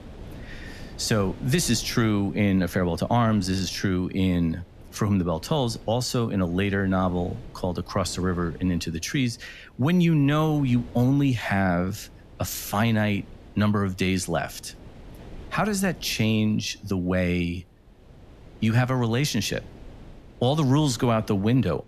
So, this is true in A Farewell to Arms, this is true in for whom the bell tolls, also in a later novel called Across the River and Into the Trees, when you know you only have a finite number of days left, how does that change the way you have a relationship? All the rules go out the window.